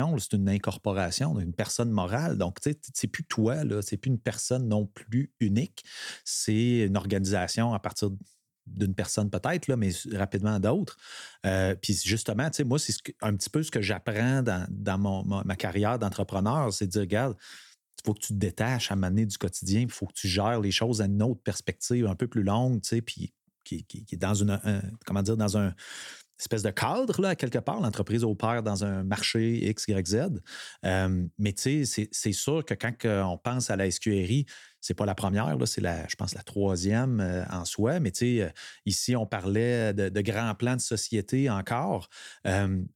C'est une incorporation d'une personne morale. Donc, tu sais, c'est plus toi, là, c'est plus une personne non plus unique. C'est une organisation à partir d'une personne, peut-être, là, mais rapidement d'autres. Euh, puis justement, tu sais, moi, c'est ce que, un petit peu ce que j'apprends dans, dans mon, ma, ma carrière d'entrepreneur c'est de dire, regarde, il faut que tu te détaches à mener du quotidien, il faut que tu gères les choses à une autre perspective, un peu plus longue, tu sais, puis qui est qui, qui, dans une. Un, comment dire, dans un. Espèce de cadre, là, quelque part. L'entreprise opère dans un marché X, Y, Z. Euh, mais tu sais, c'est, c'est sûr que quand on pense à la SQRI, c'est pas la première, là, c'est, la, je pense, la troisième euh, en soi. Mais tu sais, ici, on parlait de, de grands plans de société encore.